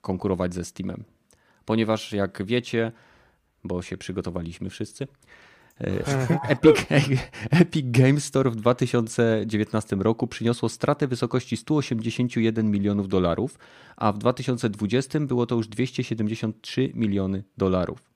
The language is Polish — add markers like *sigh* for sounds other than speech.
konkurować ze Steamem. Ponieważ jak wiecie. Bo się przygotowaliśmy wszyscy. *laughs* epic epic Games Store w 2019 roku przyniosło stratę w wysokości 181 milionów dolarów, a w 2020 było to już 273 miliony dolarów.